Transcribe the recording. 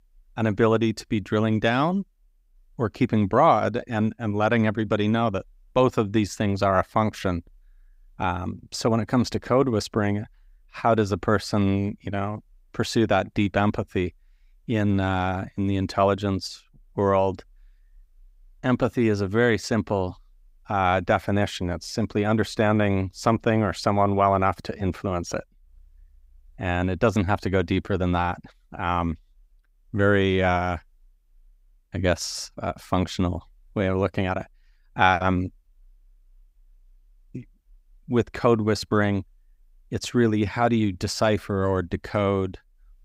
an ability to be drilling down or keeping broad and, and letting everybody know that both of these things are a function um, so when it comes to code whispering how does a person you know pursue that deep empathy in uh, in the intelligence world empathy is a very simple uh, definition it's simply understanding something or someone well enough to influence it and it doesn't have to go deeper than that. Um, very, uh, I guess, uh, functional way of looking at it. Uh, um, with code whispering, it's really how do you decipher or decode